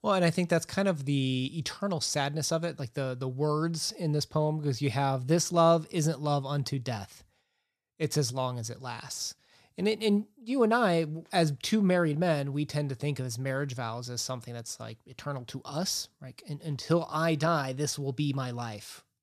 Well, and I think that's kind of the eternal sadness of it, like the the words in this poem, because you have this love isn't love unto death; it's as long as it lasts. And it, and you and I, as two married men, we tend to think of this marriage vows as something that's like eternal to us, right? And until I die, this will be my life